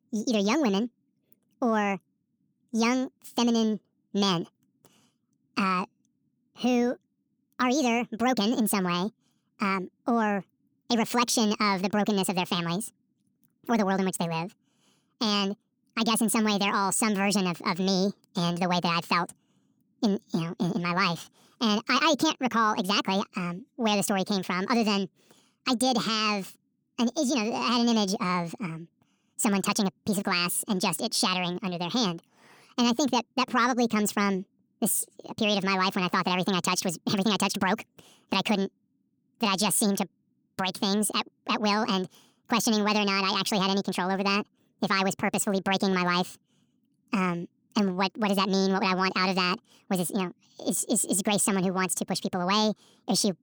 y- either young women or young feminine men uh, who are either broken in some way um, or a reflection of the brokenness of their families or the world in which they live. And I guess in some way, they're all some version of, of me and the way that I've felt in you know in, in my life. And I, I can't recall exactly um, where the story came from, other than I did have and is you know, I had an image of um, someone touching a piece of glass and just it shattering under their hand and i think that that probably comes from this period of my life when i thought that everything i touched was everything i touched broke that i couldn't that i just seemed to break things at at will and questioning whether or not i actually had any control over that if i was purposefully breaking my life um and what what does that mean what would i want out of that was this, you know, is is is Grace someone who wants to push people away? Is she